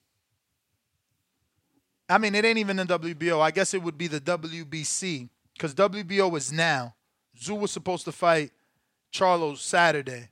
I mean, it ain't even the WBO. I guess it would be the WBC because WBO is now. Zoo was supposed to fight Charlo Saturday.